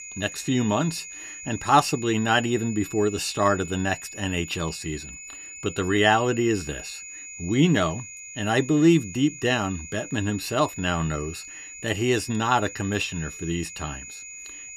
next few months, and possibly not even before the start of the next NHL season. But the reality is this. We know, and I believe deep down, Bettman himself now knows, that he is not a commissioner for these times.